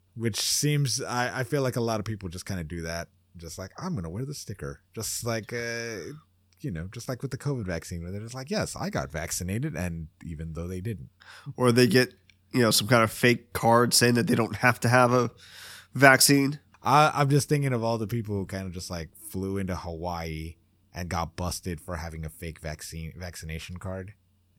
which seems i, I feel like a lot of people just kind of do that just like i'm gonna wear the sticker just like uh, you know, just like with the COVID vaccine, where they're just like, yes, I got vaccinated. And even though they didn't. Or they get, you know, some kind of fake card saying that they don't have to have a vaccine. I, I'm just thinking of all the people who kind of just like flew into Hawaii and got busted for having a fake vaccine vaccination card.